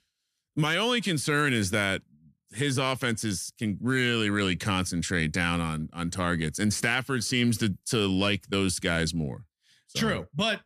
my only concern is that his offenses can really, really concentrate down on, on targets. And Stafford seems to, to like those guys more. So. True. But